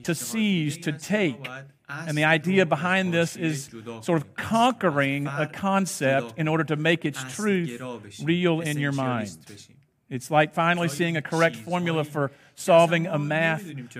to seize to take and the idea behind this is sort of conquering a concept in order to make its truth real in your mind it's like finally seeing a correct formula for solving a math